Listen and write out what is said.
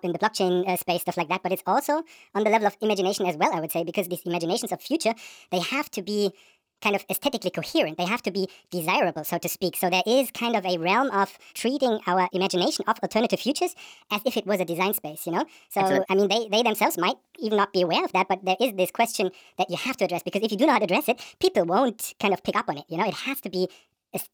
in the blockchain uh, space, stuff like that. But it's also on the level of imagination as well i would say because these imaginations of future they have to be kind of aesthetically coherent they have to be desirable so to speak so there is kind of a realm of treating our imagination of alternative futures as if it was a design space you know so Absolutely. i mean they they themselves might even not be aware of that but there is this question that you have to address because if you do not address it people won't kind of pick up on it you know it has to be